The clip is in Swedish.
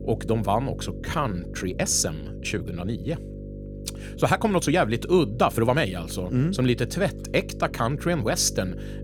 Och de vann också country-SM 2009. Så här kommer något så jävligt udda, för att vara mig alltså, mm. som lite tvättäkta country and western